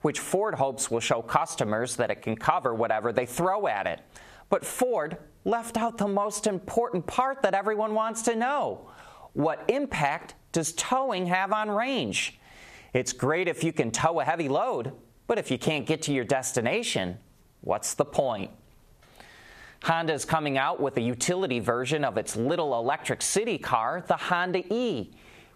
which Ford hopes will show customers that it can cover whatever they throw at it. But Ford left out the most important part that everyone wants to know what impact. Does towing have on range? It's great if you can tow a heavy load, but if you can't get to your destination, what's the point? Honda is coming out with a utility version of its little electric city car, the Honda E.